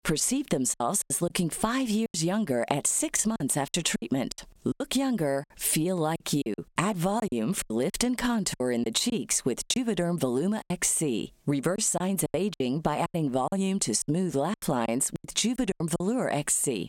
perceived themselves as looking 5 years younger at 6 months after treatment. Look younger, feel like you. Add volume for lift and contour in the cheeks with Juvederm Voluma XC. Reverse signs of aging by adding volume to smooth laugh lines with Juvederm Volure XC.